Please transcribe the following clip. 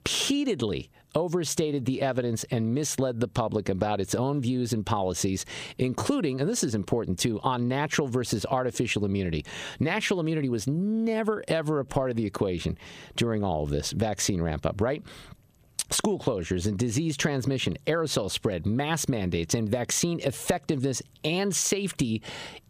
overstated the evidence and misled the public about its own views and policies, including, and this is important too, on natural versus artificial immunity. Natural immunity was never, ever a part of the equation during all of this vaccine ramp up, right? School closures and disease transmission, aerosol spread, mass mandates, and vaccine effectiveness and safety,